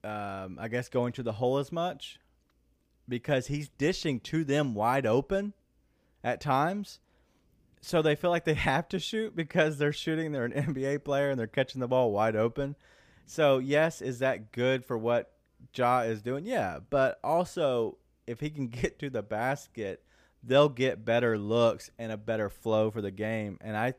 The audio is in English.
i guess going to the hole as much because he's dishing to them wide open at times so they feel like they have to shoot because they're shooting they're an nba player and they're catching the ball wide open so yes is that good for what jaw is doing yeah but also if he can get to the basket, they'll get better looks and a better flow for the game. And I